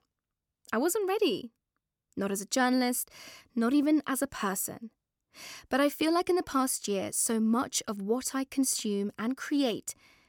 I wasn't ready. Not as a journalist, not even as a person but i feel like in the past year so much of what i consume and create